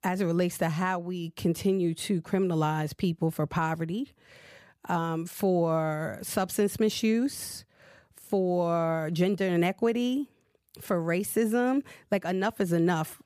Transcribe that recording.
as it relates to how we continue to criminalize people for poverty, um, for substance misuse, for gender inequity, for racism. Like, enough is enough